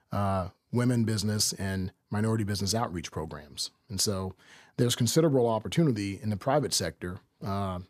a women business and minority business outreach programs. And so there's considerable opportunity in the private sector.